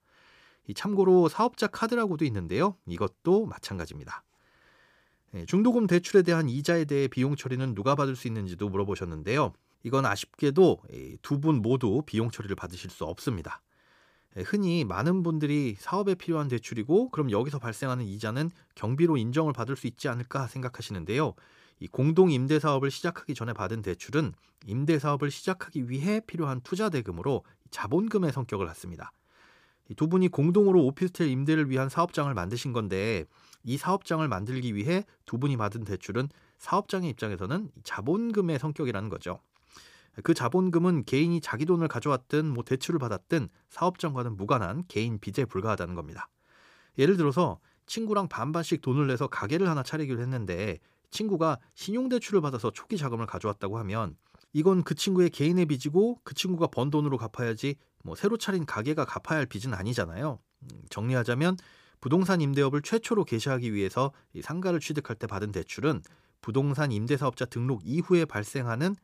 참고로 사업자 카드라고도 있는데요 이것도 마찬가지입니다. 중도금 대출에 대한 이자에 대해 비용 처리는 누가 받을 수 있는지도 물어보셨는데요 이건 아쉽게도 두분 모두 비용 처리를 받으실 수 없습니다. 흔히 많은 분들이 사업에 필요한 대출이고, 그럼 여기서 발생하는 이자는 경비로 인정을 받을 수 있지 않을까 생각하시는데요. 이 공동 임대 사업을 시작하기 전에 받은 대출은 임대 사업을 시작하기 위해 필요한 투자 대금으로 자본금의 성격을 갖습니다. 두 분이 공동으로 오피스텔 임대를 위한 사업장을 만드신 건데, 이 사업장을 만들기 위해 두 분이 받은 대출은 사업장의 입장에서는 자본금의 성격이라는 거죠. 그 자본금은 개인이 자기 돈을 가져왔든 뭐 대출을 받았든 사업장과는 무관한 개인 빚에 불과하다는 겁니다. 예를 들어서 친구랑 반반씩 돈을 내서 가게를 하나 차리기로 했는데 친구가 신용대출을 받아서 초기 자금을 가져왔다고 하면 이건 그 친구의 개인의 빚이고 그 친구가 번 돈으로 갚아야지 뭐 새로 차린 가게가 갚아야 할 빚은 아니잖아요. 정리하자면 부동산 임대업을 최초로 개시하기 위해서 이 상가를 취득할 때 받은 대출은 부동산 임대사업자 등록 이후에 발생하는